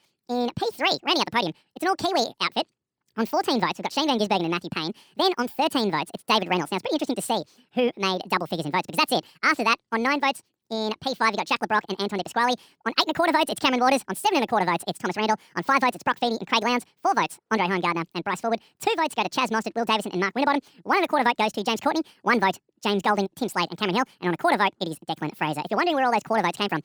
In P3, rounding out the podium, it's an all Kiwi outfit. On 14 votes, we've got Shane Van Gisbergen and Matthew Payne. Then on 13 votes, it's David Reynolds. Now, it's pretty interesting to see. Who made double figures in votes? Because that's it. After that, on nine votes in P5, you've got Jack LeBrock and Anton De Pasquale. On eight and a quarter votes, it's Cameron Waters. On seven and a quarter votes, it's Thomas Randall. On five votes, it's Brock Feeney and Craig Lowndes. Four votes, Andre Heimgardner and Bryce Forward. Two votes go to Chaz Mostert, Will Davison, and Mark Winterbottom. One and a quarter vote goes to James Courtney. One vote, James Golding, Tim Slade, and Cameron Hill. And on a quarter vote, it is Declan Fraser. If you're wondering where all those quarter votes came from,